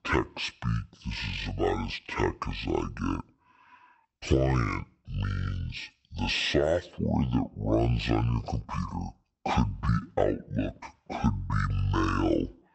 tech speak, this is about as tech as I get. Client means the software that runs on your computer could be Outlook, could be Mail.